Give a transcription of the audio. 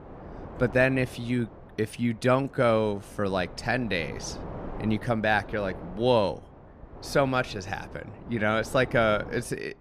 But then if you, if you don't go for like ten days and you come back, you're like, "Whoa, so much has happened." You know, it's like a it's